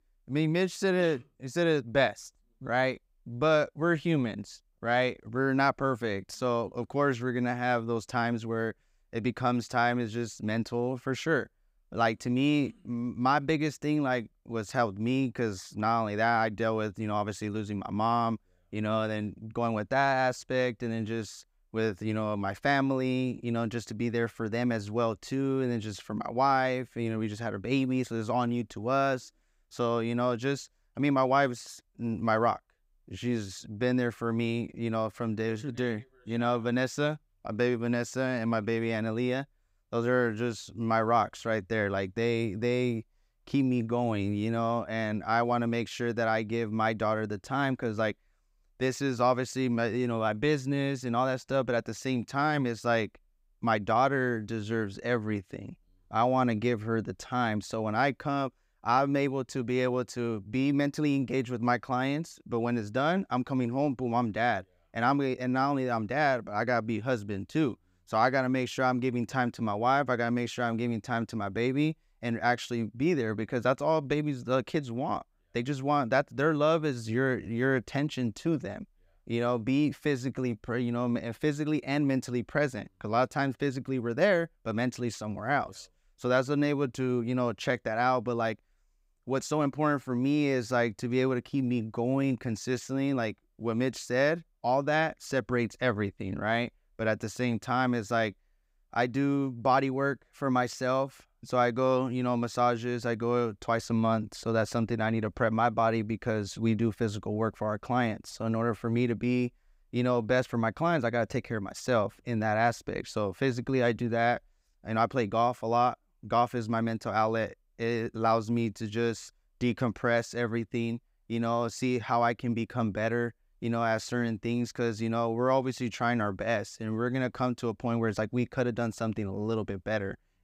I mean, Mitch said it. He said it best. Right, but we're humans, right? We're not perfect, so of course we're gonna have those times where it becomes time is just mental for sure. Like to me, my biggest thing like was helped me because not only that I dealt with you know obviously losing my mom, you know, and then going with that aspect, and then just with you know my family, you know, just to be there for them as well too, and then just for my wife, you know, we just had a baby, so it's all new to us, so you know just i mean my wife's my rock she's been there for me you know from day to day you know vanessa my baby vanessa and my baby Analia, those are just my rocks right there like they they keep me going you know and i want to make sure that i give my daughter the time because like this is obviously my you know my business and all that stuff but at the same time it's like my daughter deserves everything i want to give her the time so when i come I'm able to be able to be mentally engaged with my clients, but when it's done, I'm coming home, boom, I'm dad. And I'm, and not only I'm dad, but I gotta be husband too. So I gotta make sure I'm giving time to my wife. I gotta make sure I'm giving time to my baby and actually be there because that's all babies, the kids want. They just want that. Their love is your, your attention to them, you know, be physically, you know, and physically and mentally present. Cause a lot of times physically we're there, but mentally somewhere else. So that's unable to, you know, check that out. But like, What's so important for me is like to be able to keep me going consistently. Like what Mitch said, all that separates everything, right? But at the same time, it's like I do body work for myself. So I go, you know, massages, I go twice a month. So that's something I need to prep my body because we do physical work for our clients. So, in order for me to be, you know, best for my clients, I got to take care of myself in that aspect. So, physically, I do that. And I play golf a lot, golf is my mental outlet it allows me to just decompress everything you know see how i can become better you know at certain things because you know we're obviously trying our best and we're gonna come to a point where it's like we could have done something a little bit better